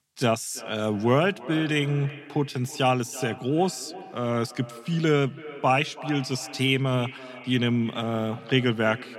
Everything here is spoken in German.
Das äh, Worldbuilding-Potenzial ist sehr groß. Äh, es gibt viele. Beispielsysteme, die in dem äh, Regelwerk